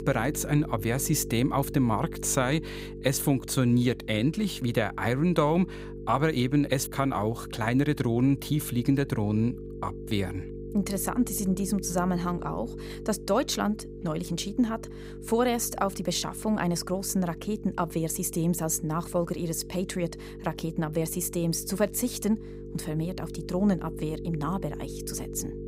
bereits ein Abwehrsystem auf dem Markt sei. Es funktioniert ähnlich wie der Iron Dome, aber eben es kann auch kleinere Drohnen, tiefliegende Drohnen abwehren. Interessant ist in diesem Zusammenhang auch, dass Deutschland neulich entschieden hat, vorerst auf die Beschaffung eines großen Raketenabwehrsystems als Nachfolger ihres Patriot Raketenabwehrsystems zu verzichten und vermehrt auf die Drohnenabwehr im Nahbereich zu setzen.